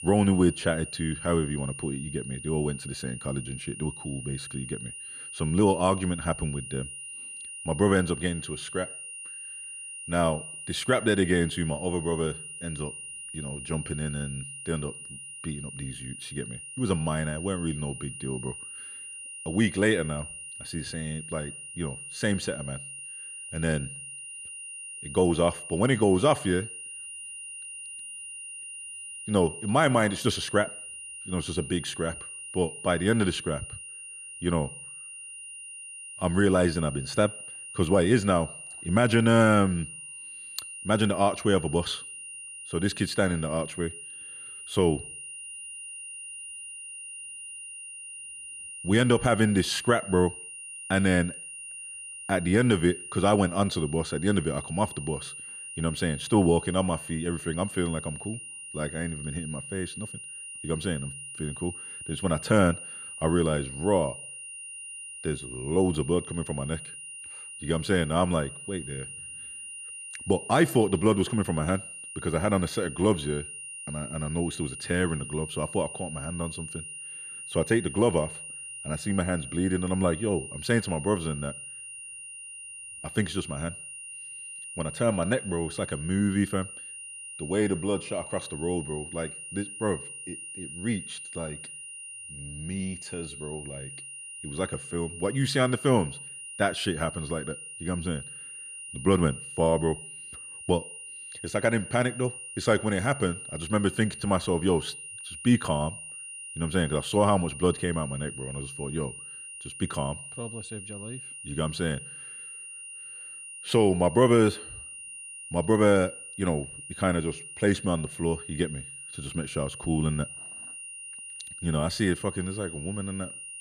rolling with, chatted to, however you want to put it. You get me. They all went to the same college and shit. They were cool, basically. You get me. Some little argument happened with them. My brother ends up getting into a scrap. Now, the scrap that they to into, my other brother ends up, you know, jumping in and they end up beating up these youths, you get me? He was a minor, was not really no big deal, bro. A week later now, I see the same, like, you know, same set of men. And then it goes off. But when it goes off, yeah, you know, in my mind it's just a scrap. You know, it's just a big scrap. But by the end of the scrap, you know, I'm realising I've been stabbed. Because what it is now, imagine um Imagine the archway of a bus. So this kid's standing in the archway. So we end up having this scrap, bro. And then at the end of it, because I went onto the bus, at the end of it, I come off the bus. You know what I'm saying? Still walking on my feet, everything. I'm feeling like I'm cool. Like I ain't even been hitting my face, nothing. You know what I'm saying? I'm feeling cool. Then just when I turn, I realize, raw, there's loads of blood coming from my neck. You know what I'm saying? I'm like, wait there. But I thought the blood was coming from my hand because I had on a set of gloves here and I, and I noticed there was a tear in the glove. So I thought I caught my hand on something. So I take the glove off and I see my hands bleeding and I'm like, yo, I'm saying to my brothers in that I think it's just my hand. When I turn my neck, bro, it's like a movie, fam. The way the blood shot across the road, bro, like this, bro, it, it reached like meters, bro. Like it was like a film. What you see on the films, that shit happens like that. You get what I'm saying? The blood went far, bro. But well, it's like I didn't panic though. It's like when it happened, I just remember thinking to myself, yo, just be calm. You know what I'm saying? Because I saw how much blood came out of my neck, bro. And I just thought, yo, just be calm. Probably saved your life. You get what I'm saying? So my brothers, my brother, you know, he kind of just placed me on the floor, you get me? To just make sure I was cool and that. You know, I see it fucking, there's like a woman in that.